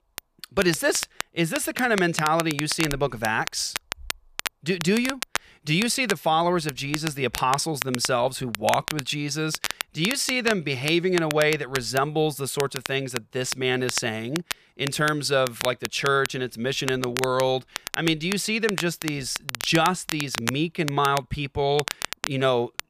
but is this is this the kind of mentality you see in the book of do, acts do you do you see the followers of Jesus, the apostles themselves who walked with Jesus? Do you see them behaving in a way that resembles the sorts of things that this man is saying in terms of like the church and its mission in the world? I mean, do you see them just these just these meek and mild people, you know,